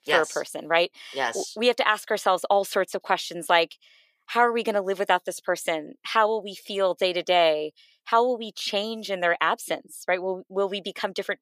for yes. a person, right? Yes. We have to ask ourselves all sorts of questions like, how are we going to live without this person how will we feel day to day how will we change in their absence right will, will we become different